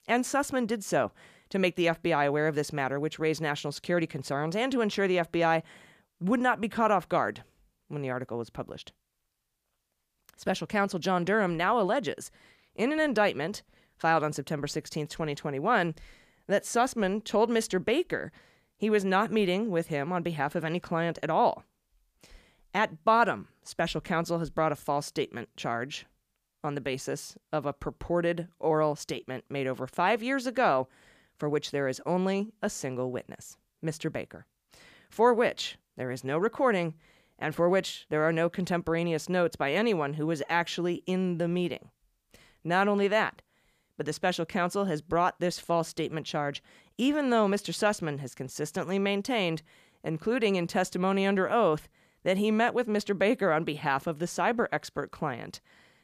And Sussman did so to make the FBI aware of this matter, which raised national security concerns, and to ensure the FBI would not be caught off guard when the article was published. Special counsel John Durham now alleges in an indictment filed on September 16, 2021, that Sussman told Mr. Baker he was not meeting with him on behalf of any client at all. At bottom, special counsel has brought a false statement charge on the basis of a purported oral statement made over five years ago for which there is only a single witness, Mr. Baker, for which there is no recording. And for which there are no contemporaneous notes by anyone who was actually in the meeting. Not only that, but the special counsel has brought this false statement charge, even though Mr. Sussman has consistently maintained, including in testimony under oath, that he met with Mr. Baker on behalf of the cyber expert client.